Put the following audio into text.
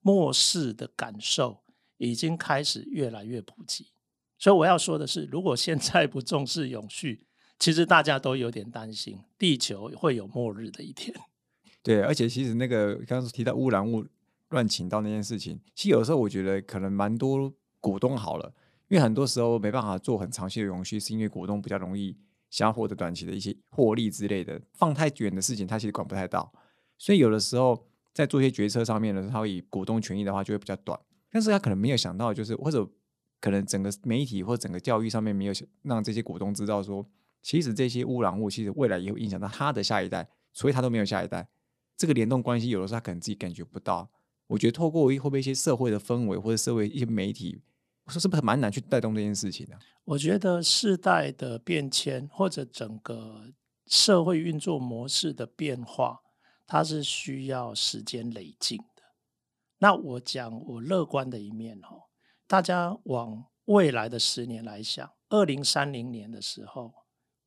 末世的感受已经开始越来越普及。所以我要说的是，如果现在不重视永续，其实大家都有点担心地球会有末日的一天。对，而且其实那个刚刚提到污染物。乱请到那件事情，其实有的时候我觉得可能蛮多股东好了，因为很多时候没办法做很长期的容许，是因为股东比较容易想要获得短期的一些获利之类的，放太远的事情他其实管不太到，所以有的时候在做一些决策上面呢，他会以股东权益的话就会比较短，但是他可能没有想到就是或者可能整个媒体或整个教育上面没有让这些股东知道说，其实这些污染物其实未来也会影响到他的下一代，所以他都没有下一代，这个联动关系有的时候他可能自己感觉不到。我觉得透过会不会一些社会的氛围或者社会一些媒体，我说是不是蛮难去带动这件事情的、啊？我觉得时代的变迁或者整个社会运作模式的变化，它是需要时间累积的。那我讲我乐观的一面哦，大家往未来的十年来想，二零三零年的时候